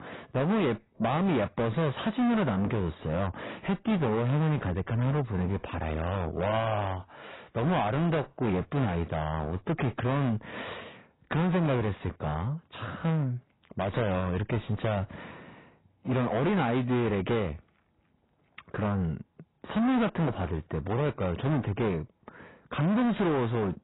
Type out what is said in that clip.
너무 예, 마음이 예뻐서 사진으로 남겨뒀어요. 해띠도 행운이 가득한 하루 보내길 바라요. 와 너무 아름답고 예쁜 아이다. 어떻게 그런 그런 생각을 했을까? 참 맞아요. 이렇게 진짜 이런 어린 아이들에게 그런 선물 같은 거 받을 때 뭐랄까요 저는 되게 감동스러워서